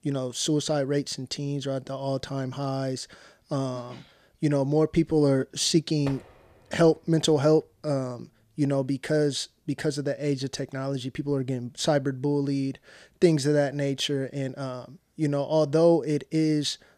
you know suicide rates in teens are at the all-time highs um, you know more people are seeking help mental help, um, you know because because of the age of technology people are getting cyber bullied things of that nature and um, you know although it is